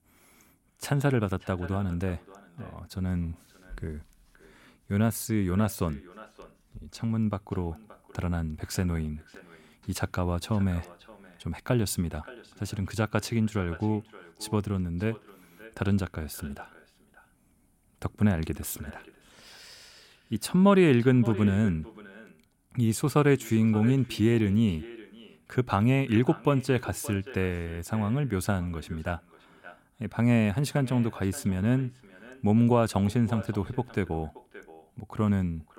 찬사를 받았다고도 하는데 어, 저는 그 요나스 요나손, 창문 밖으로 달아난 백세 노인 이 작가와 처음에 좀 헷갈렸습니다. 사실은 그 작가 책인 줄 알고 집어들었는데 다른 작가였습니다. 덕분에 알게 됐습니다. 이 첫머리에 읽은 부분은 이 소설의 주인공인 비에르니 그 방에 일곱 번째 갔을 때 상황을 묘사한 것입니다. 방에 한 시간 정도 가 있으면 은 몸과 정신 상태도 회복되고 뭐 그러는